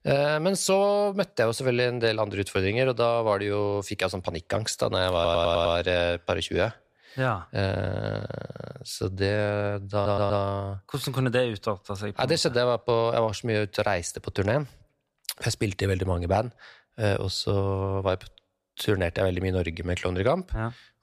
men så møtte jeg jo selvfølgelig en del andre utfordringer, og da var det jo, fikk jeg sånn panikkangst da når jeg var eh, par og tjue. Ja. Eh, så det, da Hvordan kunne det utarbeide seg? på eh, Det skjedde, jeg var på, jeg var så mye ute og reiste på turné. Jeg spilte i veldig mange band, eh, og så var jeg på så turnerte jeg veldig mye i Norge med Gamp.